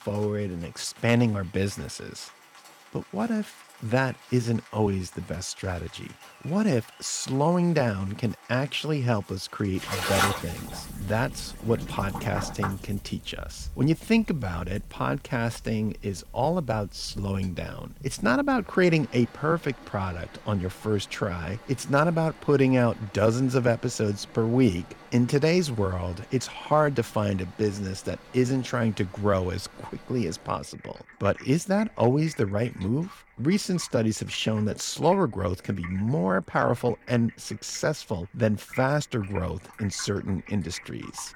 forward and expanding our businesses. But what if? That isn't always the best strategy. What if slowing down can actually help us create better things? That's what podcasting can teach us. When you think about it, podcasting is all about slowing down. It's not about creating a perfect product on your first try. It's not about putting out dozens of episodes per week. In today's world, it's hard to find a business that isn't trying to grow as quickly as possible. But is that always the right move? Recent studies have shown that slower growth can be more powerful and successful than faster growth in certain industries.